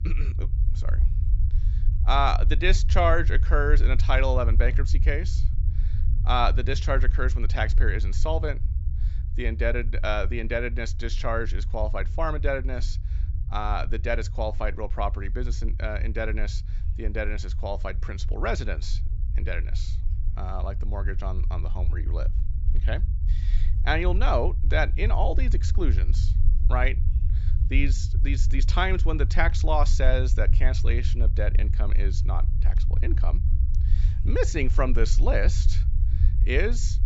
sorry, uh, the discharge occurs in a Title Eleven bankruptcy case. Uh, the discharge occurs when the taxpayer is insolvent. The, indebted, uh, the indebtedness discharge is qualified farm indebtedness. Uh, the debt is qualified real property business in, uh, indebtedness. The indebtedness is qualified principal residence indebtedness, uh, like the mortgage on on the home where you live. Okay. And you'll note that in all these exclusions, right, these, these, these times when the tax law says that cancellation of debt income is not taxable income, missing from this list is